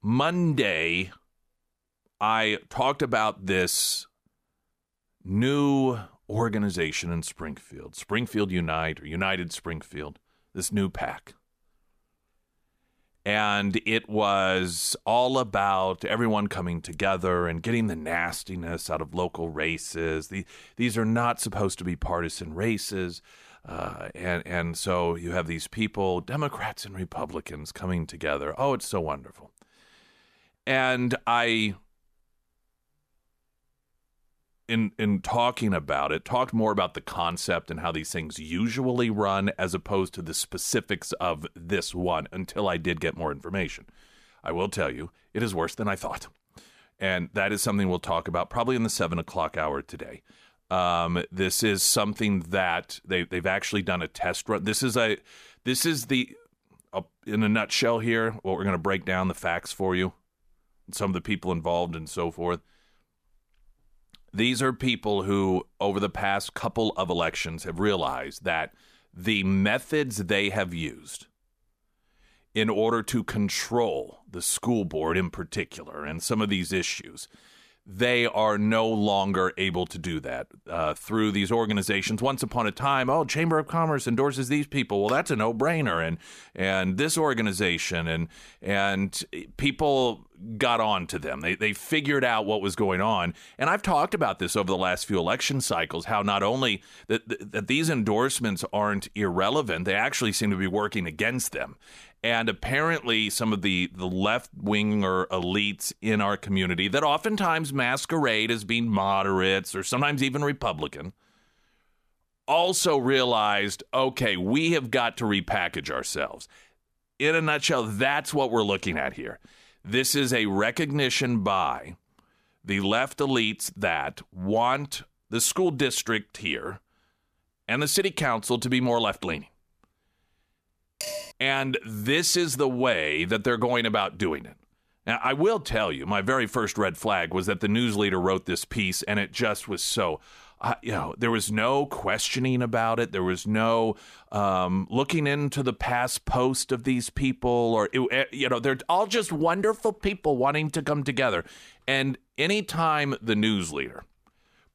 Monday, I talked about this... New organization in Springfield, Springfield Unite or United Springfield, this new pack. And it was all about everyone coming together and getting the nastiness out of local races. The, these are not supposed to be partisan races. Uh, and, and so you have these people, Democrats and Republicans coming together. Oh, it's so wonderful. And I. In, in talking about it talked more about the concept and how these things usually run as opposed to the specifics of this one until i did get more information i will tell you it is worse than i thought and that is something we'll talk about probably in the seven o'clock hour today um, this is something that they, they've actually done a test run this is a this is the uh, in a nutshell here what we're going to break down the facts for you some of the people involved and so forth these are people who, over the past couple of elections, have realized that the methods they have used in order to control the school board, in particular, and some of these issues. They are no longer able to do that uh, through these organizations. Once upon a time, oh, Chamber of Commerce endorses these people. Well, that's a no-brainer, and and this organization and and people got on to them. They they figured out what was going on, and I've talked about this over the last few election cycles. How not only that, that these endorsements aren't irrelevant; they actually seem to be working against them. And apparently, some of the, the left winger elites in our community that oftentimes masquerade as being moderates or sometimes even Republican also realized okay, we have got to repackage ourselves. In a nutshell, that's what we're looking at here. This is a recognition by the left elites that want the school district here and the city council to be more left leaning. And this is the way that they're going about doing it. Now, I will tell you, my very first red flag was that the news leader wrote this piece, and it just was so, uh, you know, there was no questioning about it. There was no um, looking into the past post of these people, or, it, you know, they're all just wonderful people wanting to come together. And anytime the news leader